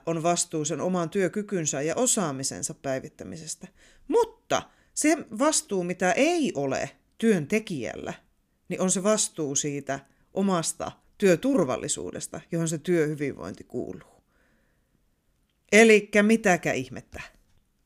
on vastuu sen oman työkykynsä ja osaamisensa päivittämisestä. Mutta se vastuu, mitä ei ole työntekijällä, niin on se vastuu siitä omasta työturvallisuudesta, johon se työhyvinvointi kuuluu. Eli mitäkä ihmettä.